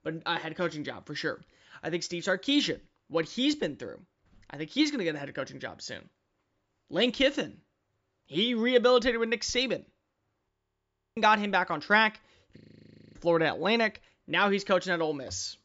but a head coaching job for sure. I think Steve Sarkisian, what he's been through. I think he's going to get a head coaching job soon. Lane Kiffin, he rehabilitated with Nick Saban. Saban got him back on track. became of Florida Atlantic. Now he's coaching at Ole Miss.